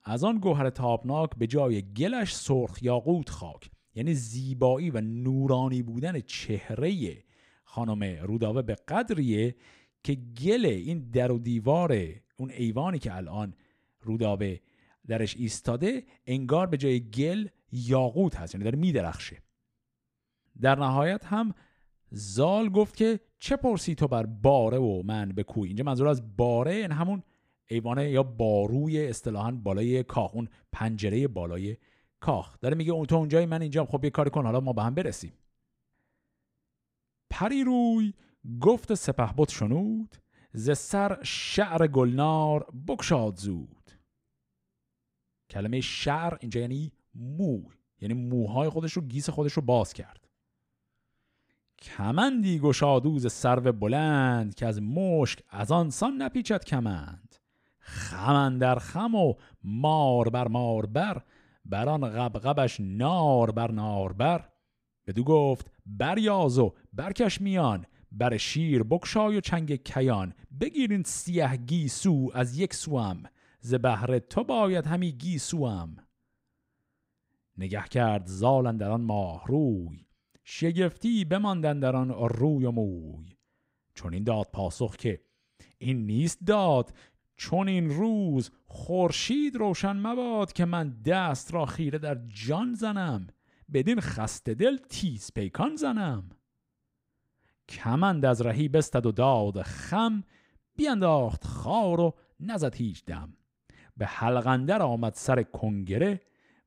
از آن گوهر تابناک به جای گلش سرخ یا قود خاک یعنی زیبایی و نورانی بودن چهره خانم روداوه به قدریه که گل این در و دیوار اون ایوانی که الان روداوه درش ایستاده انگار به جای گل یاقوت هست یعنی داره میدرخشه در نهایت هم زال گفت که چه پرسی تو بر باره و من به کوی اینجا منظور از باره این همون ایوانه یا باروی اصطلاحا بالای کاخ اون پنجره بالای کاخ داره میگه اون تو اونجای من اینجا خب یه کاری کن حالا ما به هم برسیم پری روی گفت سپه شنود ز سر شعر گلنار بکشاد زود کلمه شعر اینجا یعنی مو یعنی موهای خودش رو گیس خودش رو باز کرد کمندی گشادوز سرو بلند که از مشک از سان نپیچد کمند خمن در خم و مار بر مار بر بران غبغبش نار بر نار بر بدو گفت بریاز و برکش میان بر شیر بکشای و چنگ کیان بگیرین سیه گیسو از یک سوام ز بهره تو باید همی گیسوام نگه کرد زالن در ماه روی شگفتی بماندن در آن روی و موی چون این داد پاسخ که این نیست داد چون این روز خورشید روشن مباد که من دست را خیره در جان زنم بدین خسته دل تیز پیکان زنم کمند از رهی بستد و داد خم بینداخت خار و نزد هیچ دم به حلقندر آمد سر کنگره